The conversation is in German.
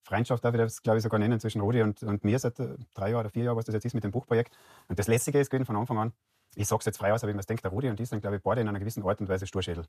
Freundschaft, darf ich das, glaube ich, sogar nennen, zwischen Rudi und, und mir seit drei oder vier Jahren, was das jetzt ist mit dem Buchprojekt. Und das lässige ist, gewesen von Anfang an, ich sage es jetzt frei aus, aber ich man es denkt der Rudi und die ist dann, glaube ich, beide in einer gewissen Art und Weise Sturschädel.